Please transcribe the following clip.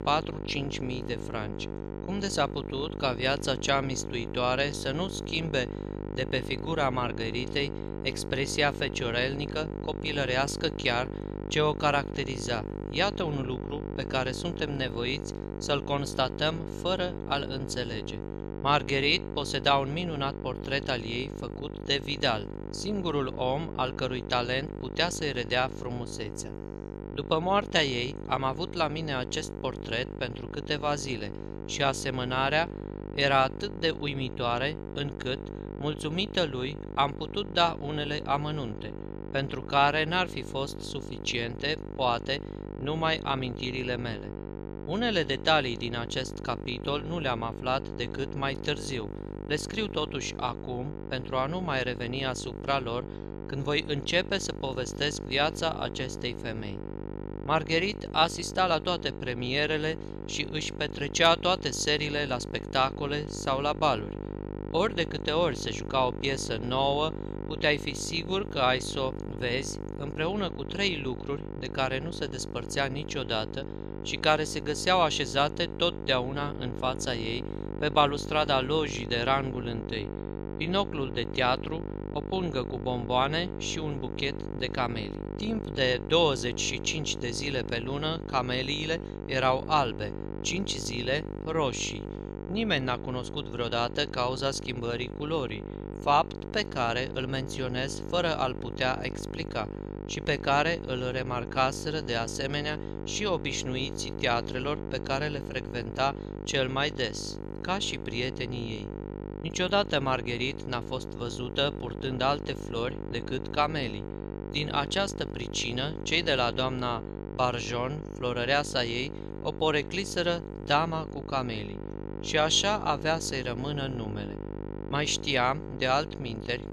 4-5 mii de franci. Cum de s-a putut ca viața cea mistuitoare să nu schimbe de pe figura Margheritei, expresia feciorelnică, copilărească chiar, ce o caracteriza? Iată un lucru pe care suntem nevoiți să-l constatăm fără al înțelege. Marguerite poseda un minunat portret al ei făcut de Vidal, singurul om al cărui talent putea să-i redea frumusețea. După moartea ei, am avut la mine acest portret pentru câteva zile, și asemănarea era atât de uimitoare încât, mulțumită lui, am putut da unele amănunte, pentru care n-ar fi fost suficiente, poate, numai amintirile mele. Unele detalii din acest capitol nu le-am aflat decât mai târziu, le scriu totuși acum, pentru a nu mai reveni asupra lor, când voi începe să povestesc viața acestei femei. Marguerite asista la toate premierele și își petrecea toate serile la spectacole sau la baluri. Ori de câte ori se juca o piesă nouă, puteai fi sigur că ai să s-o vezi împreună cu trei lucruri de care nu se despărțea niciodată și care se găseau așezate totdeauna în fața ei pe balustrada logii de rangul întâi, pinoclul de teatru, o pungă cu bomboane și un buchet de cameli. Timp de 25 de zile pe lună, cameliile erau albe, 5 zile roșii. Nimeni n-a cunoscut vreodată cauza schimbării culorii fapt pe care îl menționez fără a putea explica și pe care îl remarcaseră de asemenea și obișnuiții teatrelor pe care le frecventa cel mai des, ca și prietenii ei. Niciodată Margherit n-a fost văzută purtând alte flori decât camelii. Din această pricină, cei de la doamna Barjon, florărea sa ei, o porecliseră dama cu camelii. Și așa avea să-i rămână numele. Mai știam, de alt minteri,